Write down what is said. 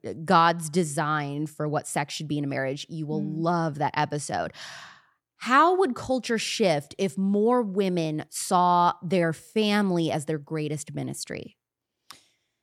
God's design for what sex should be in a marriage, you will mm. love that episode. How would culture shift if more women saw their family as their greatest ministry?